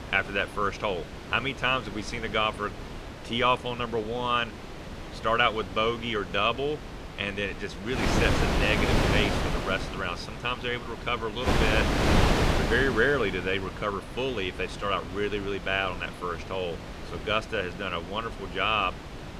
after that first hole. How many times have we seen a golfer tee off on number one, start out with bogey or double, and then it just really sets a negative pace for the rest of the round? Sometimes they're able to recover a little bit. But very rarely do they recover fully if they start out really, really bad on that first hole. So, Augusta has done a wonderful job